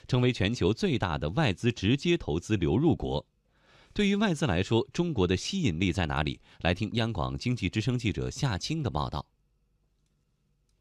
成为全球最大的外资直接投资流入国。对于外资来说，中国的吸引力在哪里？来听央广经济之声记者夏青的报道